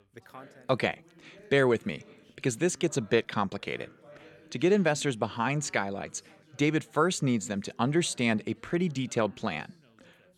the content. okay bear with me because this gets a bit complicated to get investors behind skylights david first needs them to understand a pretty detailed plan